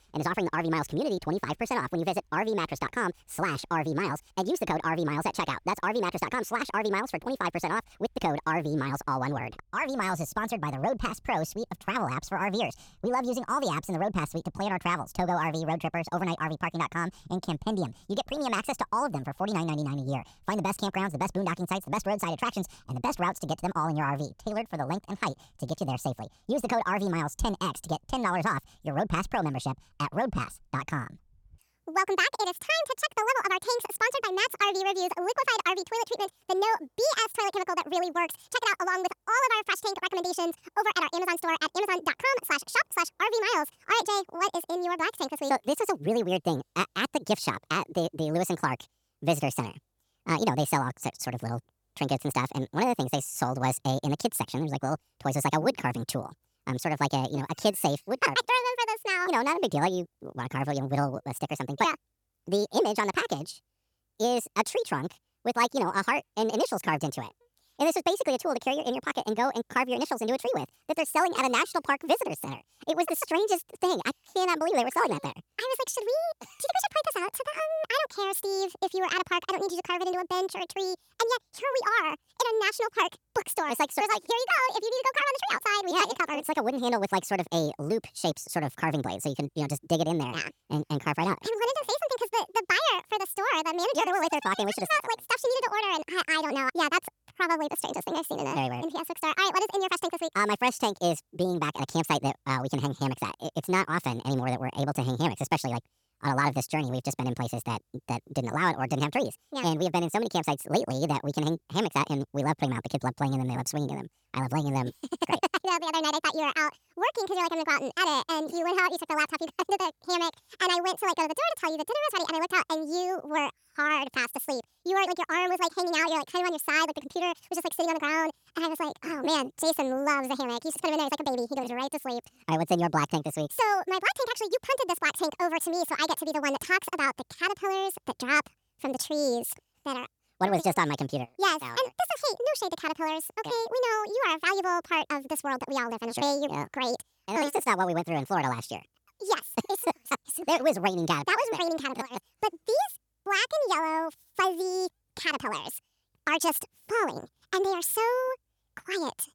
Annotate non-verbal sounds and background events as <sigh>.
and is offering the RV Miles community twenty five percent off when you visit RVMattress.com slash RV Miles and use the code RV Miles at checkout. That's RVMattress.com slash RV Miles for twenty five percent off with the code RV Miles, all one word. RV Miles is sponsored by the RoadPass Pro suite of travel apps for RVers. We love using all the apps in the RoadPass suite to plan our travels, Togo RV, Road Trippers, Overnight and Campendium. You get premium access to all of them for $49.99 a year. Find the best campgrounds, the best boondocking sites, the best roadside attractions, and the best routes to get to them all in your RV, tailored for the length and height to get you there safely. Use the code RVMiles10X to get $10 off your ROADPASS Pro membership at RoadPass welcome back it is time to check the level of our tanks sponsored by matt's rv reviews liquefied rv toilet treatment the no bs toilet chemical that really works check it out along with all of our fresh tank recommendations over at our amazon store at amazon.com slash shop slash rv miles all right jay what is in your black tank this week so this was a really weird thing at the gift shop at the the Lewis and Clark Visitor Center, uh, you know they sell all sort of little trinkets and stuff. And one of the things they sold was a in the kids section. There's like little toys. Was like a wood carving tool, um, sort of like a you know a kids safe wood carving. <laughs> I remember this now. You know, not a big deal. You want to carve a you know whittle a stick or something, but yeah. the image on the package. Is a tree trunk with, like, you know, a heart and initials carved into it. And this was basically a tool to carry your, in your pocket and go and carve your initials into a tree with that they're selling at a <laughs> National Park Visitor Center. It was the strangest <laughs> thing. I cannot believe they were selling that there. I was like, should we, do you think we should point this out to them? I don't care, Steve, if you were at a park, I don't need you to carve it into a bench or a tree. And yet here we are in a National Park bookstore. It's, like, sort it's of like like here you go. If you need to go carve on the tree outside, we've yeah, got you covered. It's like a wooden handle with like sort of a loop shaped sort of carving blade. So you can, you know, just dig it in there yeah. and, and carve right out. I wanted to say something because the the buyer for the store, the manager. Yeah, they were right there talking. We should have Like stuff she needed to order. And I I don't know. Yeah, that's. Probably the strangest thing I've seen in a very weird NPS bookstore. All right, what is in your fresh tank this week? Uh, my fresh tank is being back at a campsite that uh we can hang hammocks at. It, it's not often anymore that we're able to hang hammocks, especially like on a lot of this journey, we've just been in places that that didn't allow it or didn't have trees. Yeah, and we have been in so many campsites lately that we can hang hammocks at and we love putting them out. The kids love playing in them, they love swinging in them. I love laying in them. It's great. <laughs> I know the other night I thought you were out working because you're like, I'm gonna go out and edit and you went out, you took the laptop, you got into the hammock and I went to like go to the door to tell you that dinner was ready and I looked out and you were hard fast asleep. You were like your arm was like hanging out, you're like kind of on your side, like the computer was just like sitting on the ground. And I was like, oh man, Jason loves a hammock. You just put him in there. He's like a baby, he goes right to sleep. All right, what's in your black tank this week? So, my black tank, actually, you punted this black tank over to me. So, I get to be the one that talks about the caterpillars that drop from the trees that are. What was just on my computer? Yes. And this is, hey, no shade to caterpillars. Okay. Yeah. We know you are a valuable part of this world that we all live in. Okay. Sure. You're yeah. great. And at um, least it's not what we went through in Florida last year. Yes. It <laughs> it's, it's, <laughs> was raining caterpillars. That was there. raining caterpillars. <laughs> but these black and yellow, fuzzy caterpillars are just falling. And they are so quiet